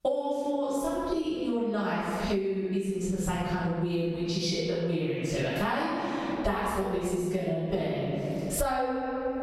or for somebody in your life who is into the same kind of weird, witchy shit that we're into, okay? That's what this is gonna be. So,